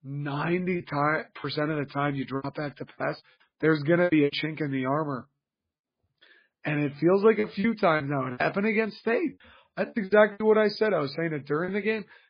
90% t- of the time you drop back to pass, there's going to be a chink in the armor and it feels like a few times now it happened against state that's exactly what i said i was saying it during the game